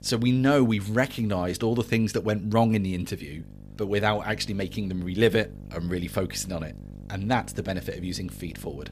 So we know we've recognized all the things that went wrong in the interview, but without actually making them relive it and really focusing on it. And that's the benefit of using Feed Forward.